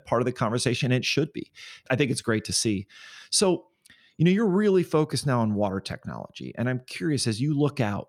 part of the conversation. And it should be. I think it's great to see. So, you know, you're really focused now on water technology, and I'm curious as you look out